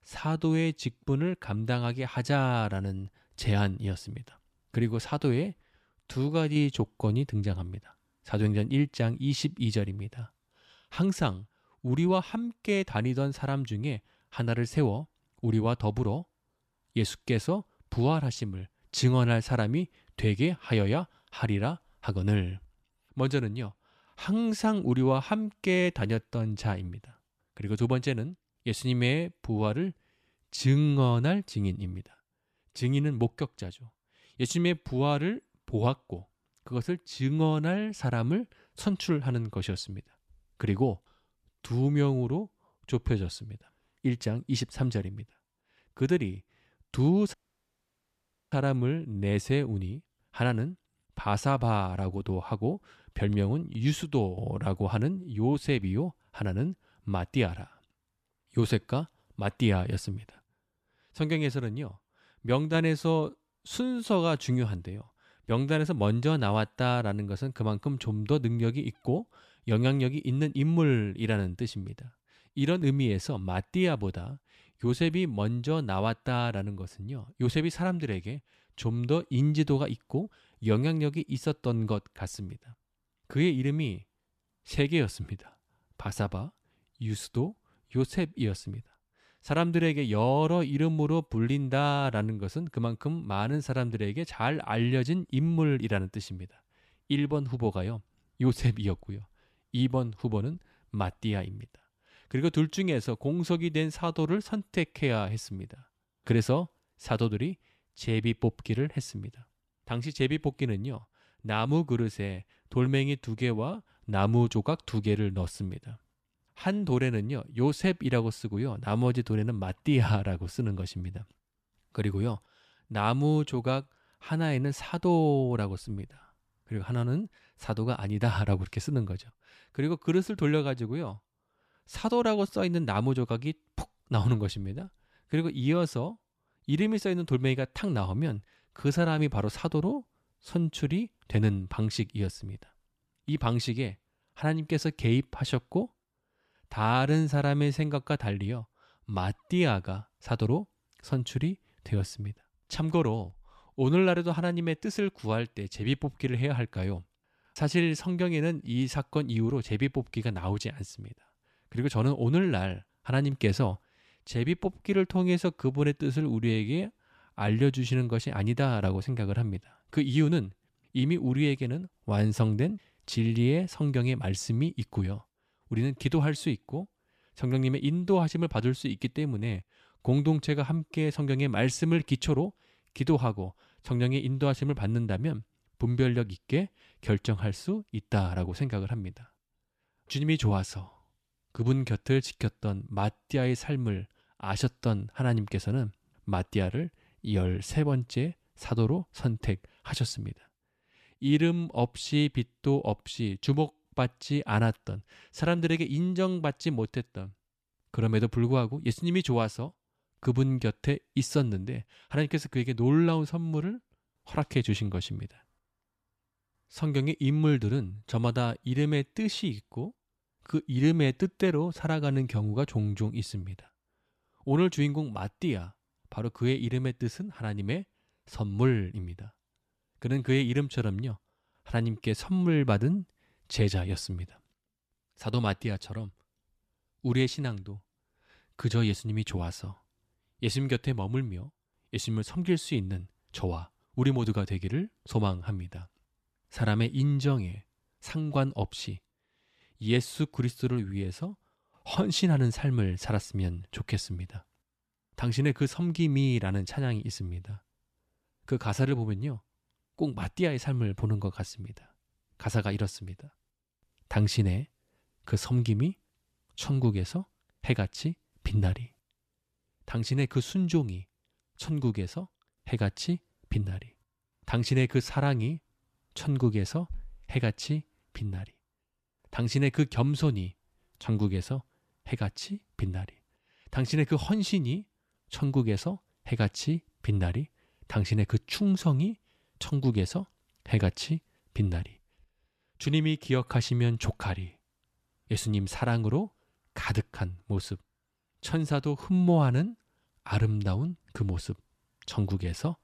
사도의 직분을 감당하게 하자라는 제안이었습니다. 그리고 사도의 두 가지 조건이 등장합니다. 사도행전 1장 22절입니다. 항상 우리와 함께 다니던 사람 중에 하나를 세워 우리와 더불어 예수께서 부활하심을 증언할 사람이 되게 하여야 하리라 하거늘. 먼저는요. 항상 우리와 함께 다녔던 자입니다. 그리고 두 번째는 예수님의 부활을 증언할 증인입니다. 증인은 목격자죠. 예수님의 부활을 보았고 그것을 증언할 사람을 선출하는 것이었습니다. 그리고 두 명으로 좁혀졌습니다. 1장 23절입니다. 그들이 두 사람을 내세우니 하나는 바사바라고도 하고 별명은 유수도라고 하는 요셉이요. 하나는 마띠아라. 요셉과 마띠아였습니다. 성경에서는요, 명단에서 순서가 중요한데요. 명단에서 먼저 나왔다라는 것은 그만큼 좀더 능력이 있고 영향력이 있는 인물이라는 뜻입니다. 이런 의미에서 마띠아보다 요셉이 먼저 나왔다라는 것은요, 요셉이 사람들에게 좀더 인지도가 있고 영향력이 있었던 것 같습니다. 그의 이름이 세 개였습니다. 바사바, 유스도 요셉이었습니다. 사람들에게 여러 이름으로 불린다라는 것은 그만큼 많은 사람들에게 잘 알려진 인물이라는 뜻입니다. 1번 후보가요, 요셉이었고요. 2번 후보는 마띠아입니다. 그리고 둘 중에서 공석이 된 사도를 선택해야 했습니다. 그래서 사도들이 제비뽑기를 했습니다. 당시 제비뽑기는요, 나무 그릇에 돌멩이 두 개와 나무 조각 두 개를 넣습니다. 한 돌에는요, 요셉이라고 쓰고요, 나머지 돌에는 마띠아라고 쓰는 것입니다. 그리고요, 나무 조각 하나에는 사도라고 씁니다. 그리고 하나는 사도가 아니다라고 이렇게 쓰는 거죠. 그리고 그릇을 돌려가지고요, 사도라고 써있는 나무 조각이 푹 나오는 것입니다. 그리고 이어서 이름이 써있는 돌멩이가 탁 나오면 그 사람이 바로 사도로 선출이 되는 방식이었습니다. 이 방식에 하나님께서 개입하셨고, 다른 사람의 생각과 달리어, 마띠아가 사도로 선출이 되었습니다. 참고로, 오늘날에도 하나님의 뜻을 구할 때 제비뽑기를 해야 할까요? 사실 성경에는 이 사건 이후로 제비뽑기가 나오지 않습니다. 그리고 저는 오늘날 하나님께서 제비뽑기를 통해서 그분의 뜻을 우리에게 알려주시는 것이 아니다라고 생각을 합니다. 그 이유는 이미 우리에게는 완성된 진리의 성경의 말씀이 있고요. 우리는 기도할 수 있고 성령님의 인도하심을 받을 수 있기 때문에 공동체가 함께 성경의 말씀을 기초로 기도하고 성령의 인도하심을 받는다면 분별력 있게 결정할 수 있다라고 생각을 합니다. 주님이 좋아서 그분 곁을 지켰던 마띠아의 삶을 아셨던 하나님께서는 마띠아를 13번째 사도로 선택하셨습니다. 이름 없이 빛도 없이 주목 받지 않았던, 사람들에게 인정받지 못했던, 그럼에도 불구하고 예수님이 좋아서 그분 곁에 있었는데, 하나님께서 그에게 놀라운 선물을 허락해 주신 것입니다. 성경의 인물들은 저마다 이름의 뜻이 있고, 그 이름의 뜻대로 살아가는 경우가 종종 있습니다. 오늘 주인공 마띠아, 바로 그의 이름의 뜻은 하나님의 선물입니다. 그는 그의 이름처럼요, 하나님께 선물받은 제자였습니다. 사도 마띠아처럼 우리의 신앙도 그저 예수님이 좋아서 예수님 곁에 머물며 예수님을 섬길 수 있는 저와 우리 모두가 되기를 소망합니다. 사람의 인정에 상관없이 예수 그리스도를 위해서 헌신하는 삶을 살았으면 좋겠습니다. 당신의 그 섬기미라는 찬양이 있습니다. 그 가사를 보면요. 꼭 마띠아의 삶을 보는 것 같습니다. 가사가 이렇습니다. 당신의 그 섬김이 천국에서 해같이 빛나리. 당신의 그 순종이 천국에서 해같이 빛나리. 당신의 그 사랑이 천국에서 해같이 빛나리. 당신의 그 겸손이 천국에서 해같이 빛나리. 당신의 그 헌신이 천국에서 해같이 빛나리. 당신의 그 충성이 천국에서 해같이 빛나리. 주님이 기억하시면 조카리. 예수님 사랑으로 가득한 모습. 천사도 흠모하는 아름다운 그 모습. 천국에서